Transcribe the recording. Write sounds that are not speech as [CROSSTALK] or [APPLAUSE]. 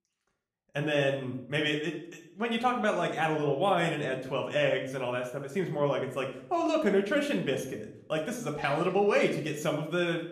and then maybe it, it, it, when you talk about like add a little wine and add twelve eggs and all that stuff, it seems more like it's like, "Oh, look, a nutrition biscuit like this is a palatable [LAUGHS] way to get some of the